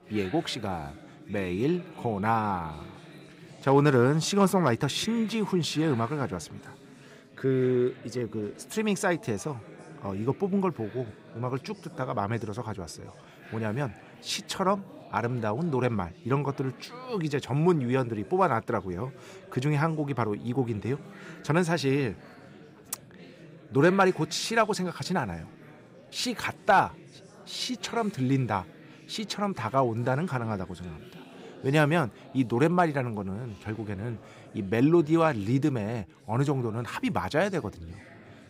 비의곡 시간, 매일 코나. 자, 오늘은 시건송 라이터 신지훈 씨의 음악을 가져왔습니다. 그, 이제 그 스트리밍 사이트에서, 어, 이거 뽑은 걸 보고 음악을 쭉 듣다가 마음에 들어서 가져왔어요. 뭐냐면, 시처럼, 아름다운 노랫말 이런 것들을 쭉 이제 전문 위원들이 뽑아 놨더라고요. 그중에 한 곡이 바로 이 곡인데요. 저는 사실 노랫말이 곧 시라고 생각하진 않아요. 시 같다 시처럼 들린다 시처럼 다가온다는 가능하다고 생각합니다. 왜냐하면 이 노랫말이라는 거는 결국에는 이 멜로디와 리듬에 어느 정도는 합이 맞아야 되거든요.